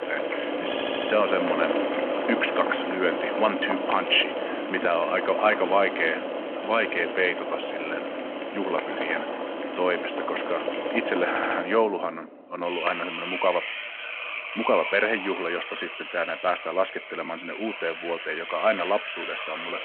Niin se on semmoinen yksi-kaksi lyönti, one-two punchi, mitä on aika, aika vaikea, vaikea peitota juhlapyhien toimesta, koska itsellähän jouluhan on ollut aina semmoinen mukava Mukava perhejuhla, josta sitten päästään laskettelemaan sinne uuteen vuoteen, joka aina lapsuudessa on mulle